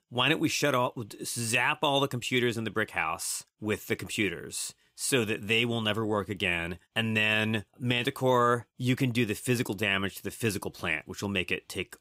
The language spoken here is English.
Why don't we shut all zap all the computers in the brick house with the computers? So that they will never work again. And then Manticore, you can do the physical damage to the physical plant, which will make it take